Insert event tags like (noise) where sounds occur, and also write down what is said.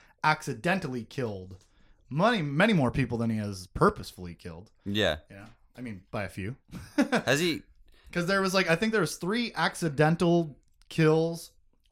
accidentally killed many many more people than he has purposefully killed yeah yeah i mean by a few (laughs) has he because there was like i think there was three accidental kills